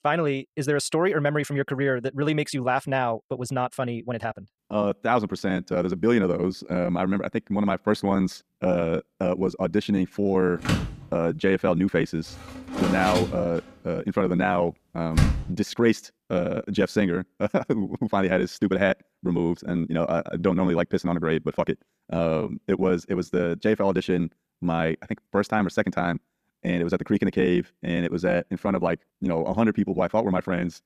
Finally, is there a story or memory from your career that really makes you laugh now, but was not funny when it happened? Uh, a thousand percent. Uh, there's a billion of those. Um, I remember. I think one of my first ones uh, uh, was auditioning for uh, JFL New Faces. To the now, uh, uh, in front of the now, um, disgraced, uh, Jeff Singer, uh, who finally had his stupid hat removed. And, you know, I, I don't normally like pissing on a grave, but fuck it. Um, it was, it was the JFL audition, my, I think, first time or second time. And it was at the creek in the cave. And it was at, in front of like, you know, a hundred people who I thought were my friends.